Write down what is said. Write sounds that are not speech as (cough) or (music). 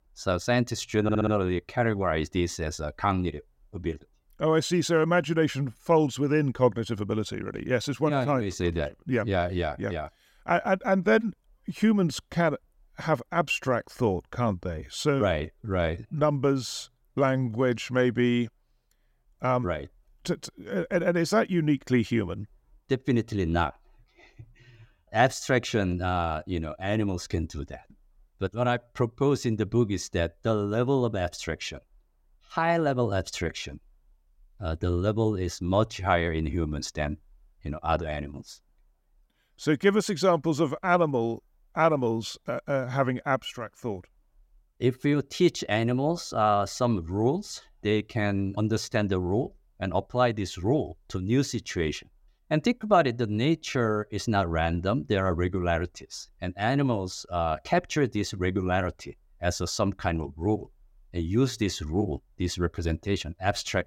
so scientists generally categorize this as a cognitive ability oh I see so imagination folds within cognitive ability really yes it's one kind yeah, that yeah yeah yeah yeah, yeah. And, and, and then humans can have abstract thought can't they so right right numbers language maybe um, right t- t- and, and is that uniquely human definitely not (laughs) abstraction uh, you know animals can do that but what i propose in the book is that the level of abstraction high level abstraction uh, the level is much higher in humans than in you know, other animals so give us examples of animal, animals uh, uh, having abstract thought. if you teach animals uh, some rules they can understand the rule and apply this rule to new situations. And think about it, the nature is not random. There are regularities. And animals uh, capture this regularity as a, some kind of rule and use this rule, this representation,